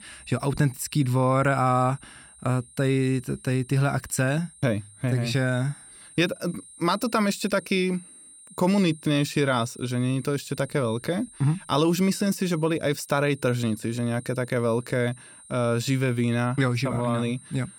že jo, autentický dvor a, a tady, tady tyhle akce. Hej, hej takže... je, Má to tam ještě taky komunitnější raz, že není to ještě také velké, uh -huh. ale už myslím si, že boli i v staré tržnici, že nějaké také velké uh, živé vína povolaly, ja.